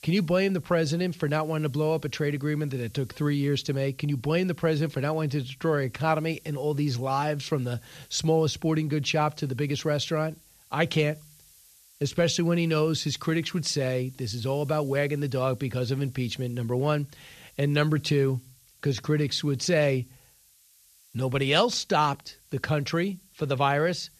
Can you blame the president for not wanting to blow up a trade agreement that it took three years to make? Can you blame the president for not wanting to destroy the economy and all these lives from the smallest sporting goods shop to the biggest restaurant? I can't, especially when he knows his critics would say this is all about wagging the dog because of impeachment, number one. And number two, because critics would say nobody else stopped the country for the virus.